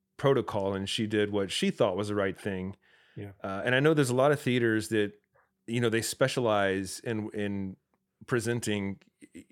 protocol and she did what she thought was the right thing. Yeah. Uh, and I know there's a lot of theaters that you know they specialize in in presenting